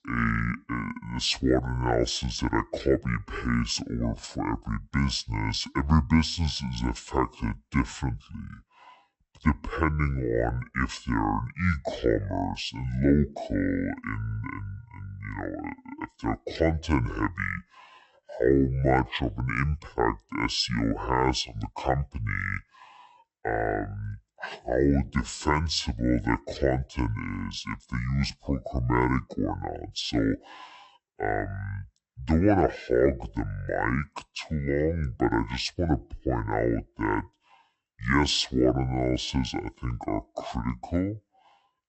a, a SWOT analysis that I copy paste over for every business. Every business is affected differently, depending on if they're an e-commerce and local, in, in in you know if they're content heavy, how much of an impact SEO has on the company, um, how defensible their content is, if they use programmatic or not. So um, don't want to hog the mic too long, but I just want to point out that yes, SWOT analysis I think are critical